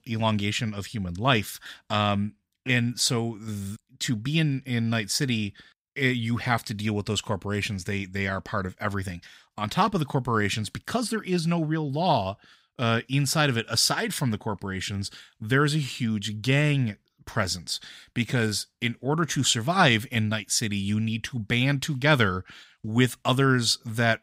el- elongation of human life. Um, and so, th- to be in in Night City, it, you have to deal with those corporations. They they are part of everything. On top of the corporations, because there is no real law. Uh, inside of it aside from the corporations there's a huge gang presence because in order to survive in night city you need to band together with others that